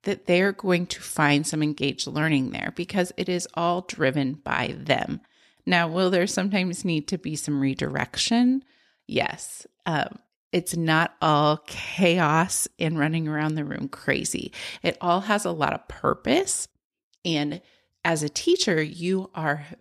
that they're going to find some engaged learning there because it is all driven by them. Now, will there sometimes need to be some redirection? Yes. Um, It's not all chaos and running around the room crazy, it all has a lot of purpose. And as a teacher, you are